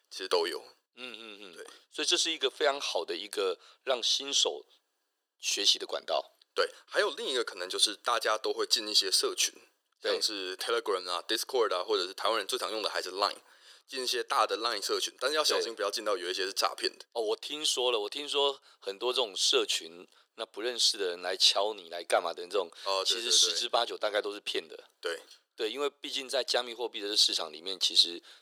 其实都有。嗯嗯嗯，对，所以这是一个非常好的一个让新手学习的管道。对，还有另一个可能就是大家都会进一些社群。像是 Telegram 啊、Discord 啊，或者是台湾人最常用的还是 Line，进一些大的 Line 社群，但是要小心不要进到有一些是诈骗的。哦，我听说了，我听说很多这种社群，那不认识的人来敲你来干嘛的？等这种，呃，其实十之八九大概都是骗的。哦、对對,對,对，因为毕竟在加密货币的市场里面，其实